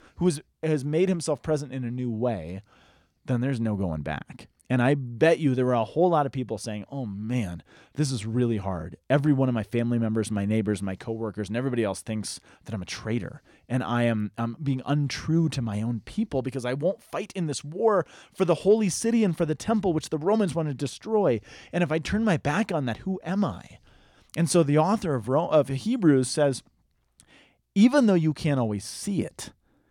who has made himself present in a new way, then there's no going back. And I bet you there were a whole lot of people saying, oh man, this is really hard. Every one of my family members, my neighbors, my coworkers, and everybody else thinks that I'm a traitor. And I am um, being untrue to my own people because I won't fight in this war for the holy city and for the temple, which the Romans want to destroy. And if I turn my back on that, who am I? And so the author of, Ro- of Hebrews says, even though you can't always see it,